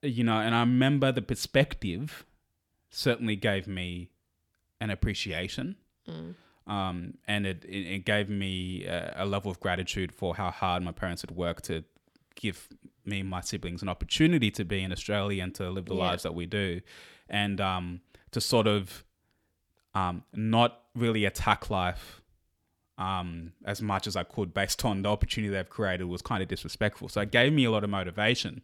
you know, and I remember the perspective certainly gave me an appreciation. Mm. Um, and it it gave me a, a level of gratitude for how hard my parents had worked to give me and my siblings an opportunity to be in an Australia and to live the yeah. lives that we do and um, to sort of. Um, not really attack life um, as much as I could based on the opportunity they've created was kind of disrespectful. So it gave me a lot of motivation.